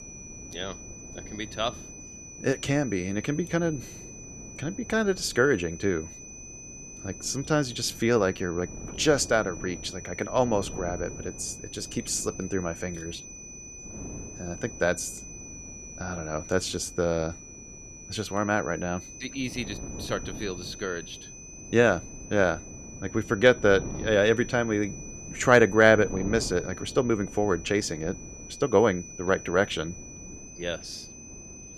Yeah, that can be tough. It can be and it can be kind of can it be kinda of discouraging too. Like sometimes you just feel like you're like just out of reach. Like I can almost grab it, but it's it just keeps slipping through my fingers. And I think that's I don't know, that's just the that's just where I'm at right now. Easy to start to feel discouraged. Yeah, yeah. Like we forget that yeah, every time we try to grab it, we miss it, like we're still moving forward chasing it. We're still going the right direction. Yes.